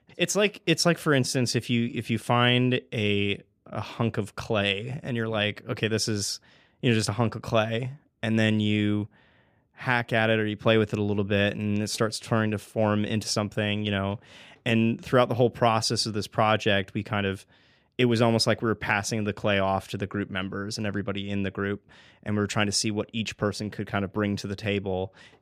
it's like it's like for instance if you if you find a a hunk of clay and you're like okay this is you know just a hunk of clay and then you hack at it or you play with it a little bit and it starts turning to form into something you know and throughout the whole process of this project we kind of it was almost like we were passing the clay off to the group members and everybody in the group and we were trying to see what each person could kind of bring to the table